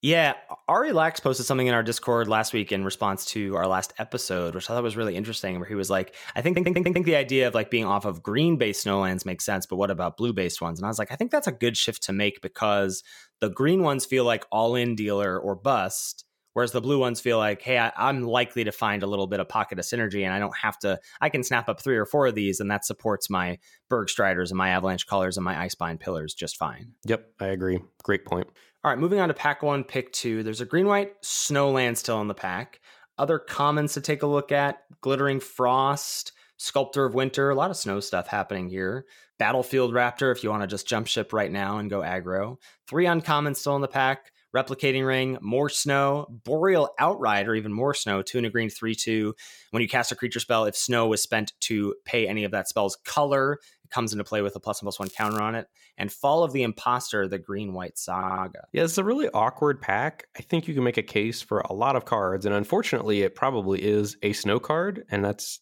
Yeah. Ari Lax posted something in our Discord last week in response to our last episode, which I thought was really interesting. Where he was like, I think the idea of like being off of green based snowlands makes sense, but what about blue based ones? And I was like, I think that's a good shift to make because the green ones feel like all in dealer or bust. Whereas the blue ones feel like, hey, I am likely to find a little bit of pocket of synergy and I don't have to, I can snap up three or four of these, and that supports my Berg Striders and my Avalanche collars and my ice pillars just fine. Yep, I agree. Great point. All right, moving on to pack one, pick two. There's a green white snow land still in the pack. Other commons to take a look at, glittering frost, sculptor of winter, a lot of snow stuff happening here. Battlefield Raptor, if you want to just jump ship right now and go aggro. Three uncommons still in the pack. Replicating Ring, more snow, Boreal Outride, or even more snow, two and a green, three, two. When you cast a creature spell, if snow was spent to pay any of that spell's color, it comes into play with a plus and plus one counter on it. And Fall of the Imposter, the green-white saga. Yeah, it's a really awkward pack. I think you can make a case for a lot of cards. And unfortunately, it probably is a snow card. And that's